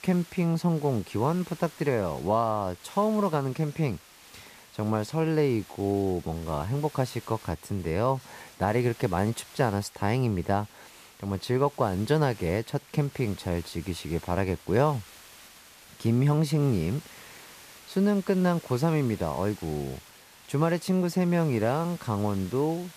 캠핑 성공 기원 부탁드려요 와 처음으로 가는 캠핑 정말 설레이고 뭔가 행복하실 것 같은데요 날이 그렇게 많이 춥지 않아서 다행입니다 정말 즐겁고 안전하게 첫 캠핑 잘 즐기시길 바라겠고요. 김형식님, 수능 끝난 고3입니다 아이고, 주말에 친구 3 명이랑 강원도